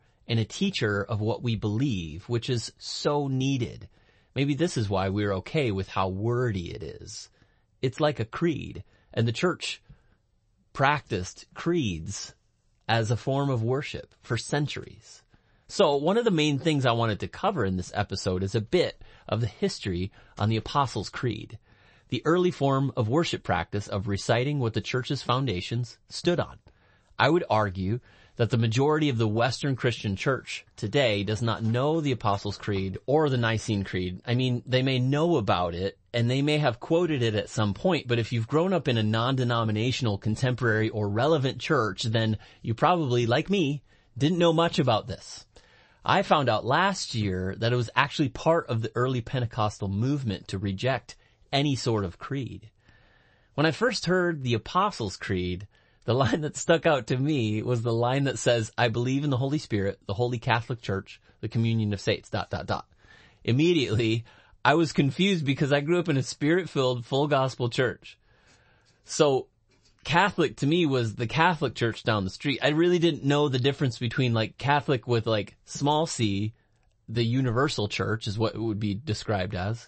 and a teacher of what we believe, which is so needed. Maybe this is why we're okay with how wordy it is. It's like a creed, and the church practiced creeds as a form of worship for centuries. So, one of the main things I wanted to cover in this episode is a bit of the history on the Apostles' Creed, the early form of worship practice of reciting what the church's foundations stood on. I would argue that the majority of the Western Christian church today does not know the Apostles' Creed or the Nicene Creed. I mean, they may know about it and they may have quoted it at some point, but if you've grown up in a non denominational, contemporary, or relevant church, then you probably, like me, didn't know much about this. I found out last year that it was actually part of the early Pentecostal movement to reject any sort of creed. When I first heard the Apostles' Creed, the line that stuck out to me was the line that says I believe in the Holy Spirit, the Holy Catholic Church, the communion of saints dot dot dot. Immediately, I was confused because I grew up in a spirit-filled full gospel church. So Catholic to me was the Catholic church down the street. I really didn't know the difference between like Catholic with like small c, the universal church is what it would be described as,